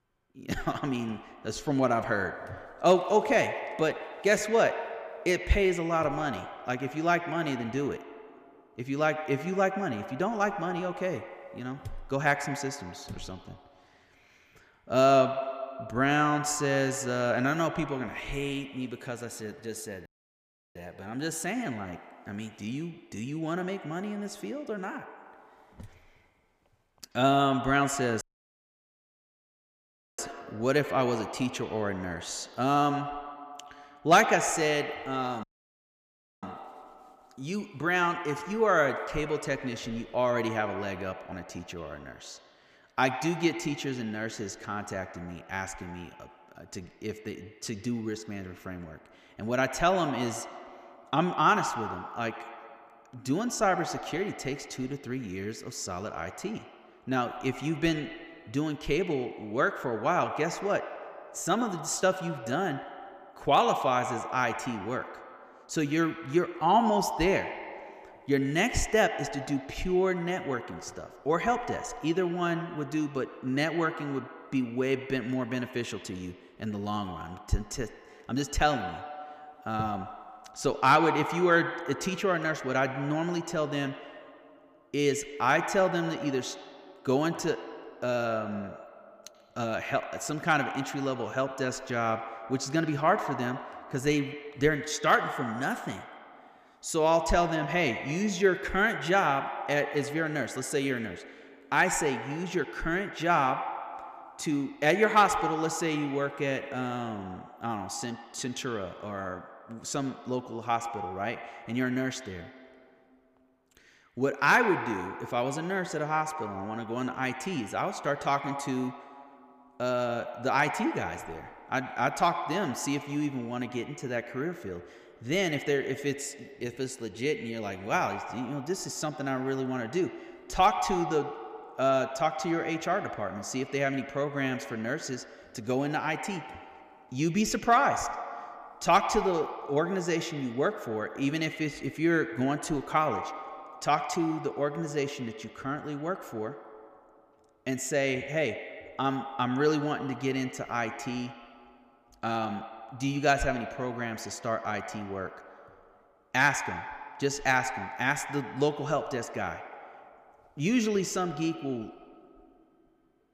I mean, that's from what I've heard. Oh, okay, but guess what? It pays a lot of money. Like if you like money, then do it. If you like if you like money, if you don't like money, okay. You know, go hack some systems or something. Uh, Brown says, uh, and I know people are gonna hate me because I said just said that, but I'm just saying. Like, I mean, do you do you want to make money in this field or not? Um, Brown says, "What if I was a teacher or a nurse?" Um, like I said, um, you Brown, if you are a cable technician, you already have a leg up on a teacher or a nurse. I do get teachers and nurses contacting me, asking me uh, to, if they to do risk management framework. And what I tell them is, I'm honest with them. Like doing cybersecurity takes two to three years of solid IT. Now, if you've been doing cable work for a while, guess what? Some of the stuff you've done qualifies as IT work. So you're you're almost there your next step is to do pure networking stuff or help desk either one would do but networking would be way more beneficial to you in the long run i'm just telling you um, so i would if you are a teacher or a nurse what i'd normally tell them is i tell them to either go into um, a help, some kind of entry level help desk job which is going to be hard for them because they they're starting from nothing so, I'll tell them, hey, use your current job as if you're a nurse. Let's say you're a nurse. I say, use your current job to, at your hospital, let's say you work at, um, I don't know, Centura or some local hospital, right? And you're a nurse there. What I would do if I was a nurse at a hospital and I wanna go into IT is, I would start talking to uh, the IT guys there. I'd, I'd talk to them, see if you even wanna get into that career field then if they're if it's if it's legit and you're like wow you know this is something i really want to do talk to the uh, talk to your hr department see if they have any programs for nurses to go into it you would be surprised talk to the organization you work for even if it's if you're going to a college talk to the organization that you currently work for and say hey i'm i'm really wanting to get into it um, do you guys have any programs to start it work ask them just ask them ask the local help desk guy usually some geek will